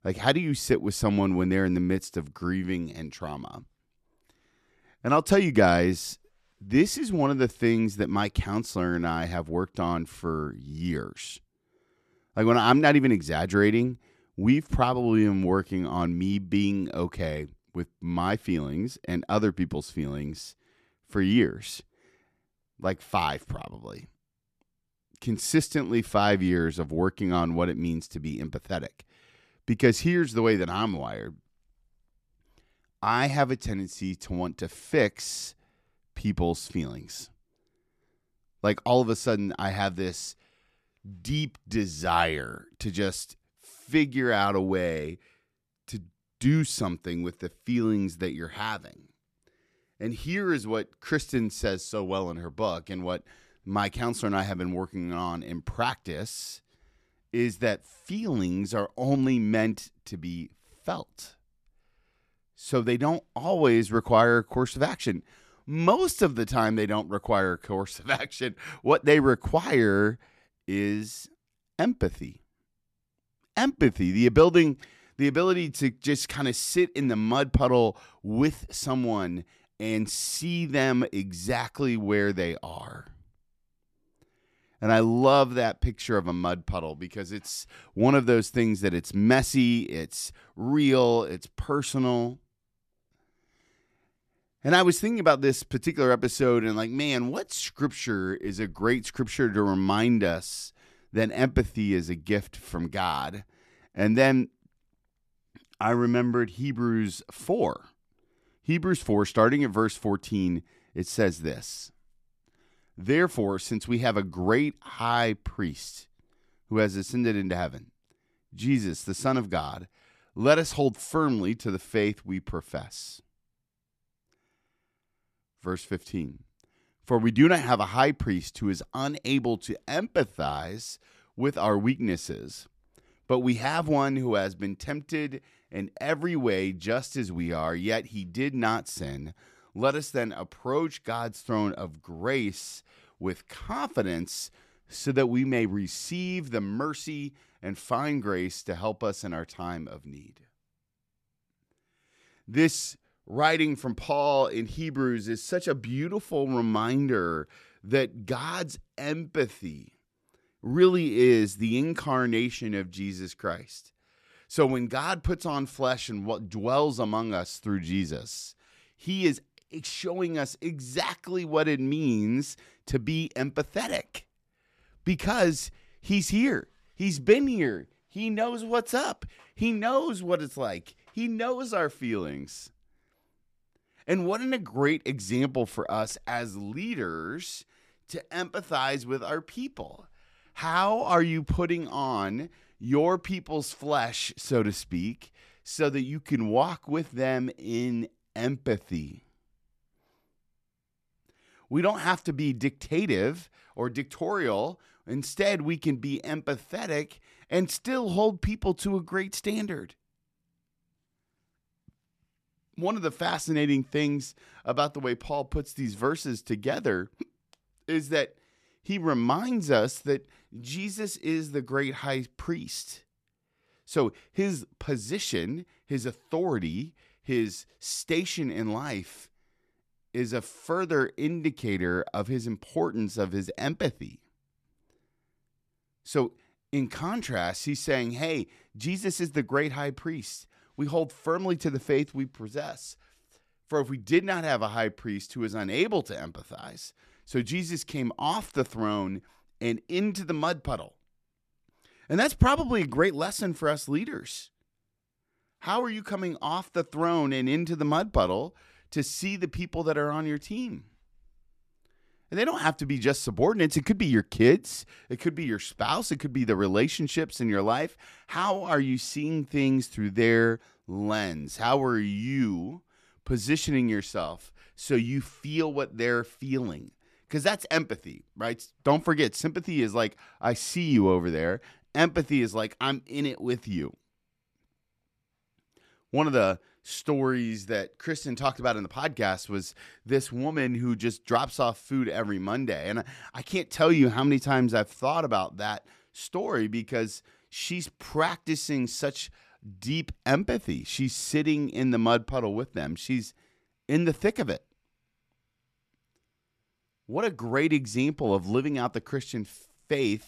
Like, how do you sit with someone when they're in the midst of grieving and trauma? And I'll tell you guys, this is one of the things that my counselor and I have worked on for years. Like, when I'm not even exaggerating, we've probably been working on me being okay with my feelings and other people's feelings for years, like five probably. Consistently, five years of working on what it means to be empathetic. Because here's the way that I'm wired I have a tendency to want to fix people's feelings. Like all of a sudden, I have this deep desire to just figure out a way to do something with the feelings that you're having. And here is what Kristen says so well in her book and what. My counselor and I have been working on in practice is that feelings are only meant to be felt. So they don't always require a course of action. Most of the time they don't require a course of action. What they require is empathy. Empathy, the ability the ability to just kind of sit in the mud puddle with someone and see them exactly where they are. And I love that picture of a mud puddle because it's one of those things that it's messy, it's real, it's personal. And I was thinking about this particular episode and, like, man, what scripture is a great scripture to remind us that empathy is a gift from God? And then I remembered Hebrews 4. Hebrews 4, starting at verse 14, it says this. Therefore, since we have a great high priest who has ascended into heaven, Jesus, the Son of God, let us hold firmly to the faith we profess. Verse 15 For we do not have a high priest who is unable to empathize with our weaknesses, but we have one who has been tempted in every way just as we are, yet he did not sin let us then approach God's throne of grace with confidence so that we may receive the mercy and find grace to help us in our time of need. this writing from Paul in Hebrews is such a beautiful reminder that God's empathy really is the incarnation of Jesus Christ so when God puts on flesh and what dwells among us through Jesus he is it's showing us exactly what it means to be empathetic because he's here he's been here he knows what's up he knows what it's like he knows our feelings and what an a great example for us as leaders to empathize with our people how are you putting on your people's flesh so to speak so that you can walk with them in empathy we don't have to be dictative or dictatorial. Instead, we can be empathetic and still hold people to a great standard. One of the fascinating things about the way Paul puts these verses together is that he reminds us that Jesus is the great high priest. So his position, his authority, his station in life is a further indicator of his importance of his empathy. So in contrast he's saying, "Hey, Jesus is the great high priest. We hold firmly to the faith we possess for if we did not have a high priest who is unable to empathize. So Jesus came off the throne and into the mud puddle. And that's probably a great lesson for us leaders. How are you coming off the throne and into the mud puddle?" To see the people that are on your team. And they don't have to be just subordinates. It could be your kids. It could be your spouse. It could be the relationships in your life. How are you seeing things through their lens? How are you positioning yourself so you feel what they're feeling? Because that's empathy, right? Don't forget, sympathy is like, I see you over there. Empathy is like, I'm in it with you. One of the stories that Kristen talked about in the podcast was this woman who just drops off food every Monday. And I can't tell you how many times I've thought about that story because she's practicing such deep empathy. She's sitting in the mud puddle with them, she's in the thick of it. What a great example of living out the Christian faith